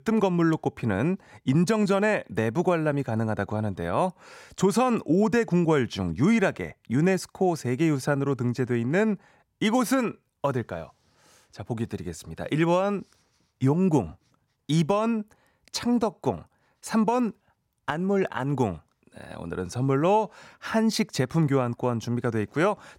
건물로 꼽히는 인정전의 내부 관람이 가능하다고 하는데요. 조선 5대 궁궐 중 유일하게 유네스코 세계유산으로 등재되어 있는 이곳은 어딜까요? 자, 보기 드리겠습니다. 1번 용궁 2번 창덕궁 3번, 안물 안공. 네, 오늘은 선물로 한식 제품 교환권 준비가 되어 있고요.